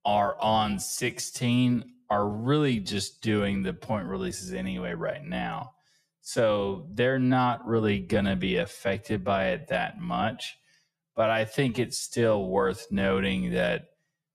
are on 16 are really just doing the point releases anyway right now so they're not really going to be affected by it that much but i think it's still worth noting that